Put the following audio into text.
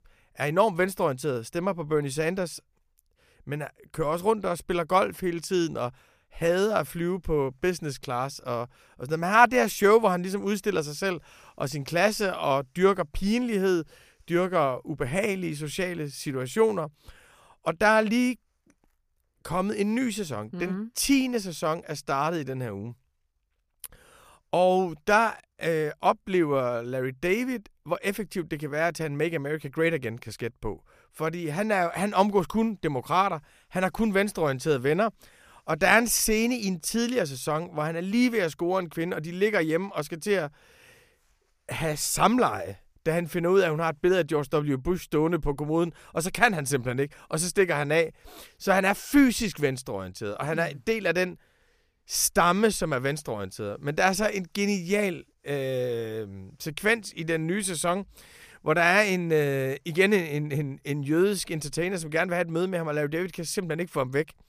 er enormt venstreorienteret. Stemmer på Bernie Sanders, men er, kører også rundt og spiller golf hele tiden og hader at flyve på business class. Og, og sådan noget. Man har det her show, hvor han ligesom udstiller sig selv og sin klasse og dyrker pinlighed, dyrker ubehagelige sociale situationer. Og der er lige kommet en ny sæson. Den 10. Mm. sæson er startet i den her uge. Og der øh, oplever Larry David, hvor effektivt det kan være at tage en Make America Great Again-kasket på. Fordi han, er, han omgås kun demokrater, han har kun venstreorienterede venner, og der er en scene i en tidligere sæson, hvor han er lige ved at score en kvinde, og de ligger hjemme og skal til at have samleje da han finder ud af, at hun har et billede af George W. Bush stående på kommoden og så kan han simpelthen ikke, og så stikker han af. Så han er fysisk venstreorienteret, og han er en del af den stamme, som er venstreorienteret. Men der er så en genial øh, sekvens i den nye sæson, hvor der er en, øh, igen en, en, en, en jødisk entertainer, som gerne vil have et møde med ham, og Larry David kan simpelthen ikke få ham væk.